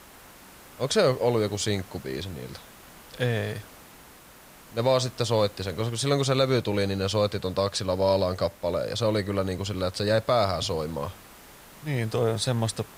Onko se ollut joku sinkkubiisi niiltä? Ei, ne vaan sitten soitti sen, koska silloin kun se levy tuli, niin ne soitti ton taksilla vaalaan kappaleen ja se oli kyllä niin kuin sille, että se jäi päähän soimaan. Niin, toi on semmoista